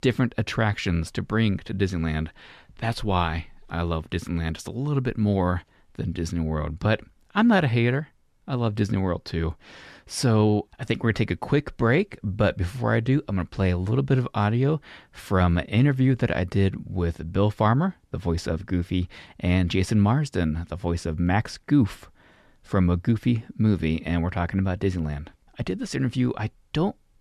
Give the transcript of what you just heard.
different attractions to bring to Disneyland. That's why I love Disneyland just a little bit more than Disney World. But I'm not a hater. I love Disney World too. So, I think we're going to take a quick break. But before I do, I'm going to play a little bit of audio from an interview that I did with Bill Farmer, the voice of Goofy, and Jason Marsden, the voice of Max Goof from a Goofy movie. And we're talking about Disneyland. I did this interview, I don't